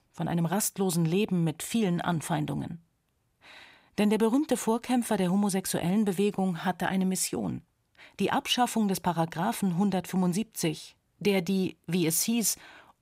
von einem rastlosen Leben mit vielen Anfeindungen. Denn der berühmte Vorkämpfer der homosexuellen Bewegung hatte eine Mission die Abschaffung des Paragraphen 175, der die, wie es hieß,